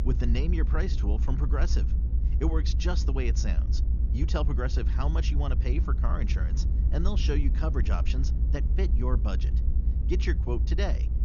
with the Name Your Price tool from Progressive. It works just the way it sounds. You tell Progressive how much you want to pay for car insurance, and they'll show you coverage options that fit your budget. Get your quote today